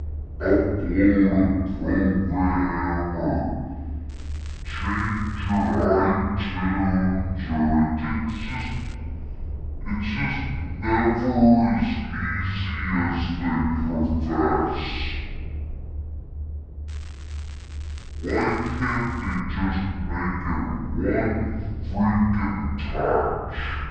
upload a program or change your itunes or it's just it's just never as easy as they profess why can't they just make it one freaking touch